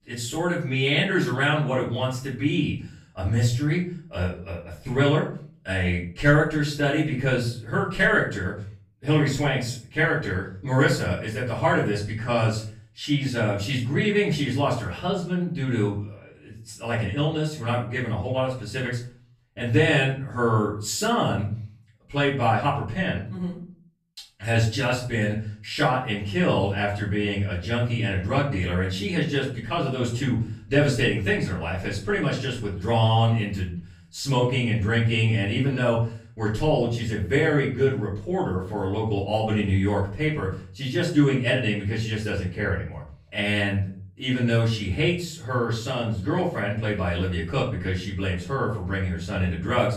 sort of meanders around what it wants to be—a mystery, a, a thriller a character study because her character Hillary Swank's character Marissa is at the heart of this because she's uh, she's grieving she's lost her husband due to uh, it's like an illness we're not given a whole lot of specifics and then her son played by Hopper Penn mm-hmm. has just been shot and killed after being a junkie and a drug dealer and she has just because of those two devastating things in her life has pretty much just withdrawn into smoking and drinking and even though we're told she's a very good reporter for a local albany new york paper she's just doing editing because she just doesn't care anymore and even though she hates her son's girlfriend played by olivia cook because she blames her for bringing her son into drugs